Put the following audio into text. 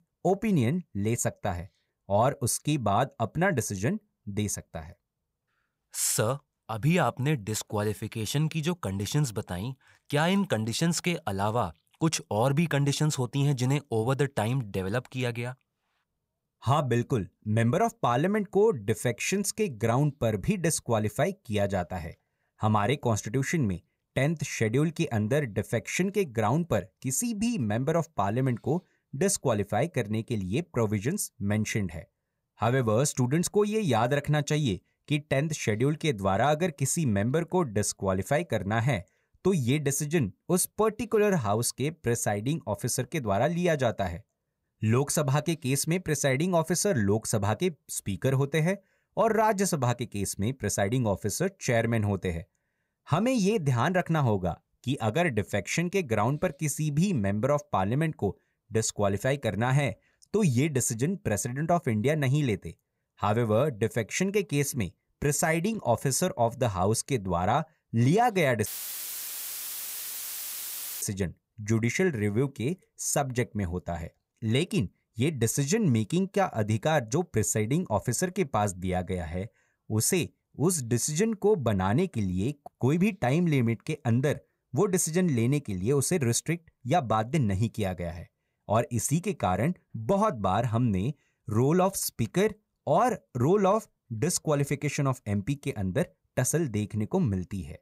opinion ले सकता है और उसके बाद अपना डिसीजन दे सकता है Sir, अभी आपने की जो कंडीशंस बताई क्या इन कंडीशंस के अलावा कुछ और भी कंडीशंस होती हैं जिन्हें ओवर द टाइम डेवलप किया गया हा बिल्कुल मेंबर ऑफ पार्लियामेंट को डिफेक्शन के ग्राउंड पर भी डिस्कवालिफाई किया जाता है हमारे कॉन्स्टिट्यूशन में टेंथ शेड्यूल के अंदर डिफेक्शन के ग्राउंड पर किसी भी मेंबर ऑफ पार्लियामेंट को डिसक्वालीफाई करने के लिए प्रोविजन मैंशन है हवे व स्टूडेंट्स को ये याद रखना चाहिए कि टेंथ शेड्यूल के द्वारा अगर किसी मेंबर को डिसक्वालिफाई करना है तो ये डिसीजन उस पर्टिकुलर हाउस के प्रेसाइडिंग ऑफिसर के द्वारा लिया जाता है लोकसभा के केस में प्रेसाइडिंग ऑफिसर लोकसभा के स्पीकर होते हैं और राज्यसभा के केस में प्रेसाइडिंग ऑफिसर चेयरमैन होते हैं हमें यह ध्यान रखना होगा कि अगर डिफेक्शन के ग्राउंड पर किसी भी मेंबर ऑफ पार्लियामेंट को डिसक्वालीफाई करना है तो ये डिसीजन प्रेसिडेंट ऑफ इंडिया नहीं लेते हावे डिफेक्शन के, के केस में प्रिसाइडिंग ऑफिसर ऑफ उफ द हाउस के द्वारा लिया गया डिसीजन जुडिशियल रिव्यू के सब्जेक्ट में होता है लेकिन ये डिसीजन मेकिंग का अधिकार जो प्रिसाइडिंग ऑफिसर के पास दिया गया है उसे उस डिसीजन को बनाने के लिए कोई भी टाइम लिमिट के अंदर वो डिसीजन लेने के लिए उसे रिस्ट्रिक्ट या बाध्य नहीं किया गया है और इसी के कारण बहुत बार हमने रोल ऑफ स्पीकर और role of disqualification of MP के अंदर टसल देखने को मिलती है